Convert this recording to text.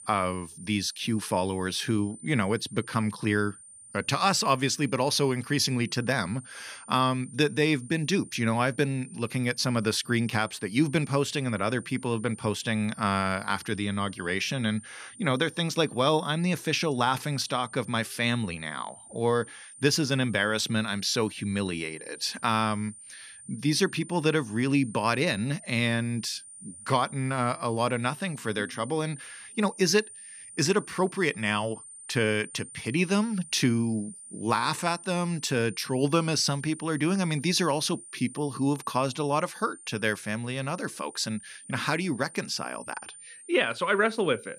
of these Q followers who, you know, it's become clear uh, to us, obviously, but also increasingly to them um, that they've been duped. You know, I've been looking at some of the screen caps that you've been posting and that other people have been posting uh, after the inauguration. And, you know, they're things like, well, I'm the official laughing stock of my family now, or this is an embarrassment. I'm so humiliated. Um, these are people that have really bought in and gotten a, a lot of nothing for their trouble and you know is it is it appropriate now to to pity them to laugh at them to troll them as some people are doing i mean these are also people who have caused a lot of hurt to their family and other folks and you know how do you reconcile that yeah so i wrestle with